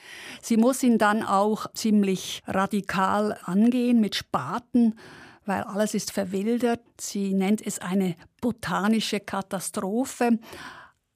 Sie muss ihn dann auch ziemlich radikal angehen mit Spaten, weil alles ist verwildert. Sie nennt es eine botanische Katastrophe.